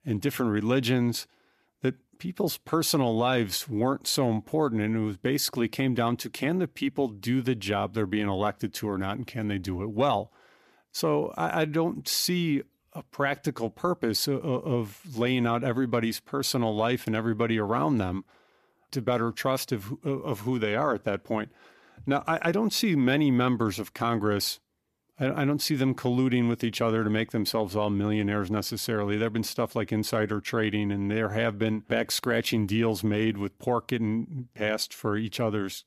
and different religions that people's personal lives weren't so important and it was basically came down to can the people do the job they're being elected to or not and can they do it well so i, I don't see a practical purpose of laying out everybody's personal life and everybody around them to better trust of who they are at that point now i don't see many members of congress i don't see them colluding with each other to make themselves all millionaires necessarily there have been stuff like insider trading and there have been back scratching deals made with pork getting passed for each other's